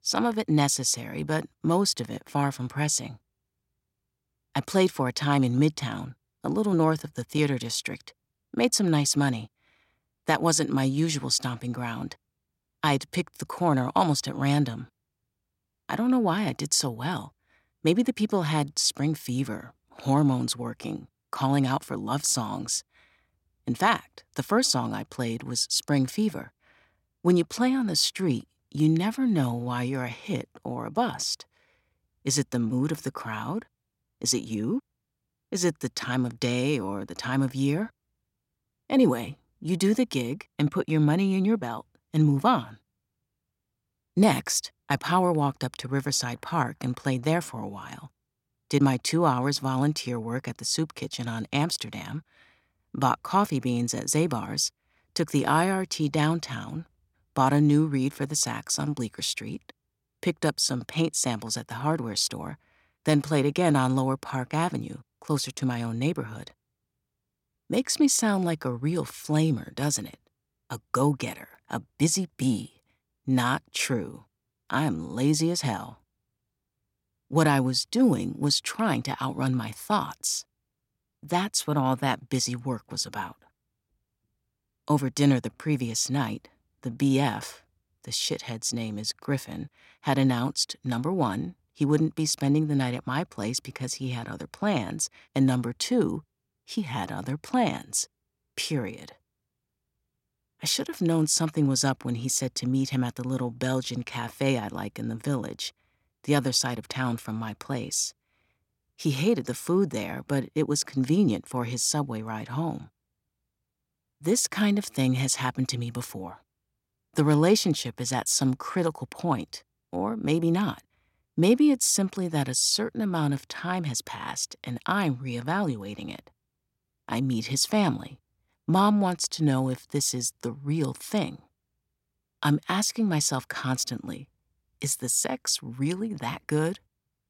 some of it necessary but most of it far from pressing. i played for a time in midtown a little north of the theater district made some nice money that wasn't my usual stomping ground i'd picked the corner almost at random i don't know why i did so well. Maybe the people had spring fever, hormones working, calling out for love songs. In fact, the first song I played was Spring Fever. When you play on the street, you never know why you're a hit or a bust. Is it the mood of the crowd? Is it you? Is it the time of day or the time of year? Anyway, you do the gig and put your money in your belt and move on. Next, I power walked up to Riverside Park and played there for a while. Did my two hours volunteer work at the soup kitchen on Amsterdam. Bought coffee beans at Zabars. Took the IRT downtown. Bought a new reed for the sacks on Bleecker Street. Picked up some paint samples at the hardware store. Then played again on Lower Park Avenue, closer to my own neighborhood. Makes me sound like a real flamer, doesn't it? A go getter. A busy bee. Not true. I'm lazy as hell. What I was doing was trying to outrun my thoughts. That's what all that busy work was about. Over dinner the previous night, the BF, the shithead's name is Griffin, had announced number one, he wouldn't be spending the night at my place because he had other plans, and number two, he had other plans. Period. I should have known something was up when he said to meet him at the little Belgian cafe I like in the village, the other side of town from my place. He hated the food there, but it was convenient for his subway ride home. This kind of thing has happened to me before. The relationship is at some critical point, or maybe not. Maybe it's simply that a certain amount of time has passed and I'm reevaluating it. I meet his family. Mom wants to know if this is the real thing. I'm asking myself constantly is the sex really that good?